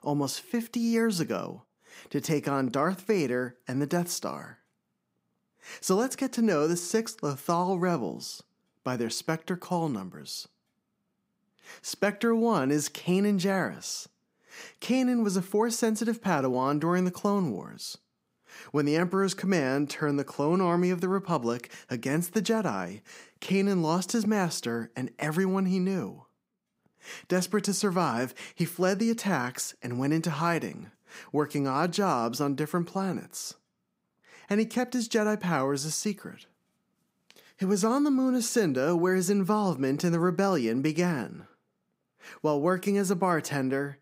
almost 50 years ago to take on Darth Vader and the Death Star. So let's get to know the 6 Lothal rebels by their specter call numbers. Specter 1 is Kanan Jarrus. Kanan was a force-sensitive padawan during the clone wars. When the emperor's command turned the clone army of the republic against the jedi, Kanan lost his master and everyone he knew. Desperate to survive, he fled the attacks and went into hiding, working odd jobs on different planets. And he kept his Jedi powers a secret. It was on the moon of Cinda where his involvement in the rebellion began. While working as a bartender,